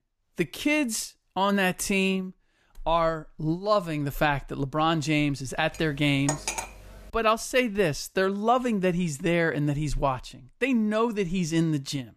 the kids on that team are loving the fact that LeBron James is at their games, but I'll say this they're loving that he's there and that he's watching. they know that he's in the gym,